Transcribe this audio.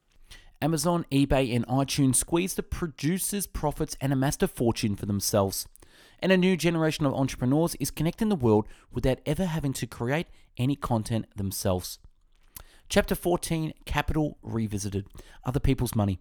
Amazon, eBay, and iTunes squeeze the producers' profits and amass a fortune for themselves. And a new generation of entrepreneurs is connecting the world without ever having to create any content themselves. Chapter fourteen: Capital Revisited. Other People's Money.